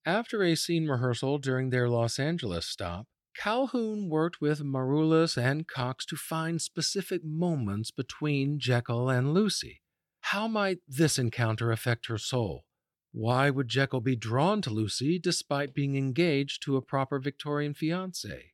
after a scene rehearsal during their Los Angeles stop, Calhoun worked with Maroulis and Cox to find specific moments between Jekyll and Lucy. How might this encounter affect her soul? Why would Jekyll be drawn to Lucy despite being engaged to a proper Victorian fiancé?